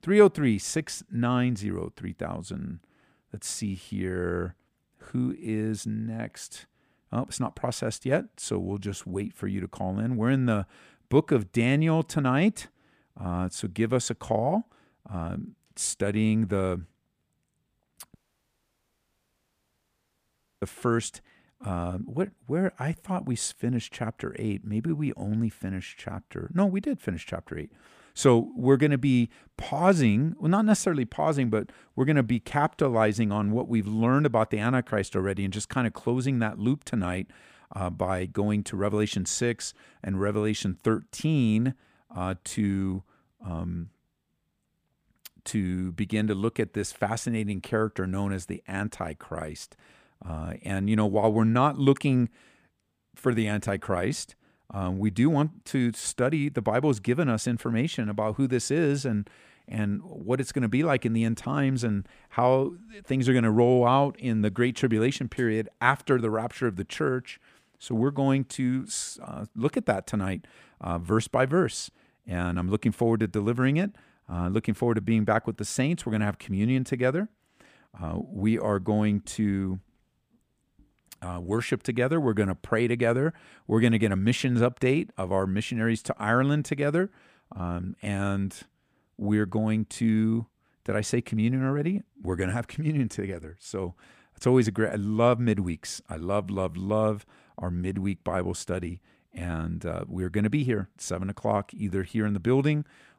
303 690 3000. Let's see here. Who is next? Oh, it's not processed yet. So we'll just wait for you to call in. We're in the book of Daniel tonight. Uh, so give us a call. Uh, studying the the first. Uh, what where, where I thought we finished chapter eight? Maybe we only finished chapter. No, we did finish chapter eight. So we're going to be pausing. Well, not necessarily pausing, but we're going to be capitalizing on what we've learned about the Antichrist already, and just kind of closing that loop tonight uh, by going to Revelation six and Revelation thirteen. Uh, to, um, to begin to look at this fascinating character known as the Antichrist. Uh, and, you know, while we're not looking for the Antichrist, uh, we do want to study the Bible's given us information about who this is and, and what it's going to be like in the end times and how things are going to roll out in the Great Tribulation period after the rapture of the Church. So we're going to uh, look at that tonight, uh, verse by verse. And I'm looking forward to delivering it. Uh, looking forward to being back with the saints. We're going to have communion together. Uh, we are going to uh, worship together. We're going to pray together. We're going to get a missions update of our missionaries to Ireland together. Um, and we're going to, did I say communion already? We're going to have communion together. So it's always a great, I love midweeks. I love, love, love our midweek Bible study and uh, we're going to be here at 7 o'clock either here in the building